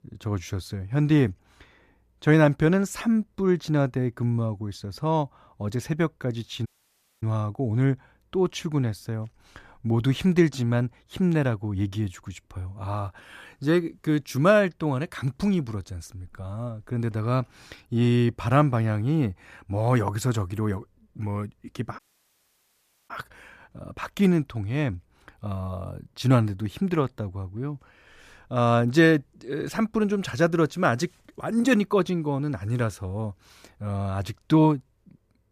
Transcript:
적어주셨어요. 현디, 저희 남편은 산불 진화대에 근무하고 있어서 어제 새벽까지 진화하고 오늘 또 출근했어요. 모두 힘들지만 힘내라고 얘기해 주고 싶어요. 아, 이제 그 주말 동안에 강풍이 불었지 않습니까? 그런데다가 이 바람 방향이 뭐 여기서 저기로 여, 뭐 이렇게 막 어, 바뀌는 통에 어, 진화하는데도 힘들었다고 하고요. 아 어, 이제 산불은 좀 잦아들었지만 아직 완전히 꺼진 거는 아니라서 어, 아직도